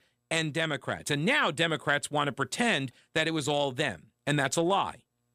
and Democrats. And now Democrats want to pretend that it was all them. And that's a lie.